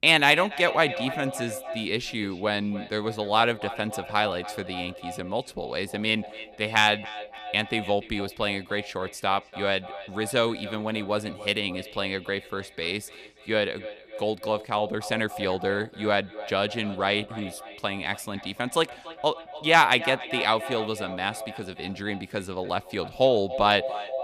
And I don't get why defense is the issue when there was a lot of defensive highlights for the Yankees in multiple ways. I mean, they had Anthony Volpe was playing a great shortstop. You had Rizzo, even when he wasn't hitting, is playing a great first base. You had a Gold Glove caliber center fielder. You had Judge and right, who's playing excellent defense. Like, I'll, yeah, I get the outfield was a mess because of injury and because of a left field hole, but